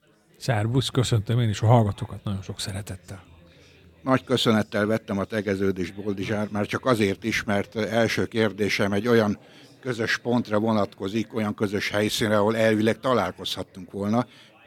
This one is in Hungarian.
Szervusz, köszöntöm én is a ha hallgatókat, nagyon sok szeretettel nagy köszönettel vettem a tegeződés Boldizsár, már csak azért is, mert első kérdésem egy olyan közös pontra vonatkozik, olyan közös helyszínre, ahol elvileg találkozhattunk volna.